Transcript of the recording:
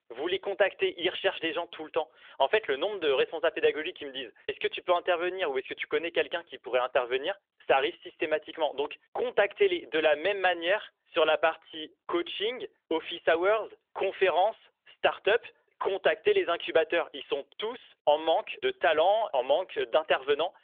Vous les contactez. Ils recherchent des gens tout le temps. En fait, le nombre de responsables pédagogiques qui me disent, est-ce que tu peux intervenir ou est-ce que tu connais quelqu'un qui pourrait intervenir? Ça arrive systématiquement. Donc, contactez-les de la même manière sur la partie coaching, office hours, conférences, start-up. Contactez les incubateurs. Ils sont tous en manque de talent, en manque d'intervenants.